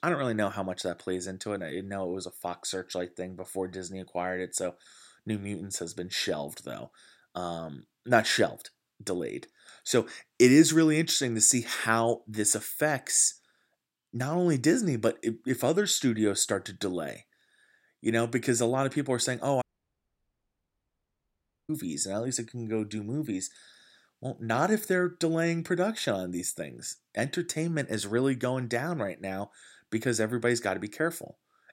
I don't really know how much that plays into it. I didn't know it was a Fox searchlight thing before Disney acquired it so new Mutants has been shelved though um, not shelved delayed. So it is really interesting to see how this affects not only Disney but if, if other studios start to delay. you know because a lot of people are saying, oh movies and at least I can go do movies. Well, not if they're delaying production on these things. Entertainment is really going down right now because everybody's got to be careful,